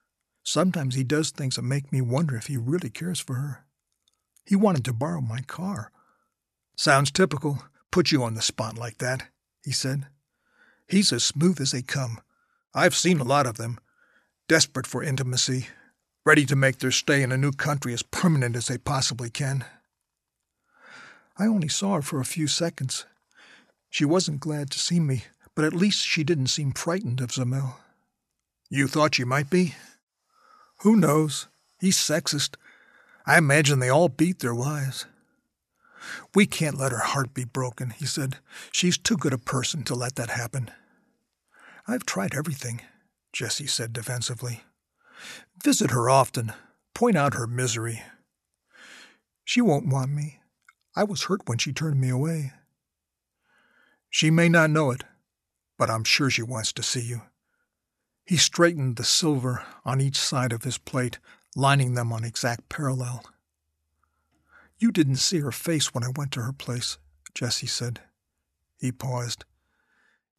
Sometimes he does things that make me wonder if he really cares for her. He wanted to borrow my car. Sounds typical, put you on the spot like that, he said. He's as smooth as they come. I've seen a lot of them. Desperate for intimacy, ready to make their stay in a new country as permanent as they possibly can. I only saw her for a few seconds. She wasn't glad to see me, but at least she didn't seem frightened of Zamel. You thought she might be? Who knows? He's sexist. I imagine they all beat their wives. We can't let her heart be broken, he said. She's too good a person to let that happen. I've tried everything, Jesse said defensively. Visit her often. Point out her misery. She won't want me. I was hurt when she turned me away. She may not know it, but I'm sure she wants to see you. He straightened the silver on each side of his plate, lining them on exact parallel. You didn't see her face when I went to her place, Jesse said. He paused.